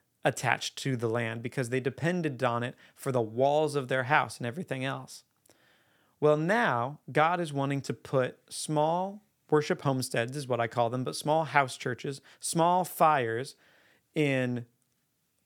attached to the land because they depended on it for the walls of their house and everything else. Well, now God is wanting to put small worship homesteads, is what I call them, but small house churches, small fires in.